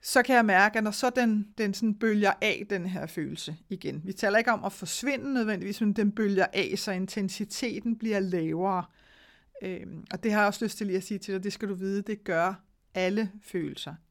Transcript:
så kan jeg mærke at når så den den sådan bølger af den her følelse igen. Vi taler ikke om at forsvinde nødvendigvis, men den bølger af, så intensiteten bliver lavere. Øhm, og det har jeg også lyst til lige at sige til dig, det skal du vide, det gør alle følelser.